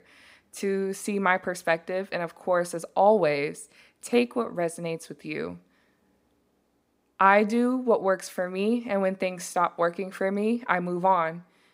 To see my perspective, and of course, as always, take what resonates with you. I do what works for me, and when things stop working for me, I move on